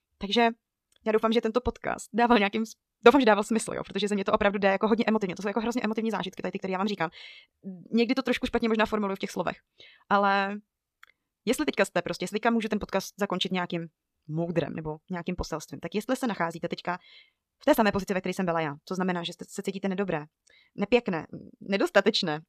Takže já doufám, že tento podcast dával nějakým Doufám, že dával smysl, jo, protože ze mě to opravdu jde jako hodně emotivně. To jsou jako hrozně emotivní zážitky, tady ty, které já vám říkám. Někdy to trošku špatně možná formuluju v těch slovech, ale jestli teďka jste prostě, jestli teďka můžu ten podcast zakončit nějakým moudrem nebo nějakým poselstvím, tak jestli se nacházíte teďka v té samé pozici, ve které jsem byla já, co znamená, že se cítíte nedobré, nepěkné, nedostatečné,